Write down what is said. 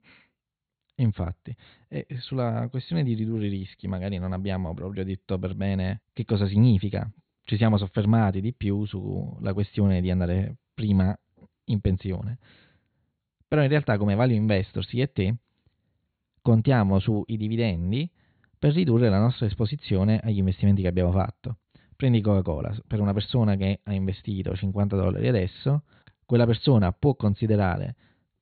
Infatti, e sulla questione di ridurre i rischi magari non abbiamo proprio detto per bene che cosa significa. Ci siamo soffermati di più sulla questione di andare prima in pensione. Però in realtà come Value Investors, io e te, contiamo sui dividendi per ridurre la nostra esposizione agli investimenti che abbiamo fatto. Prendi Coca-Cola. Per una persona che ha investito 50 dollari adesso, quella persona può considerare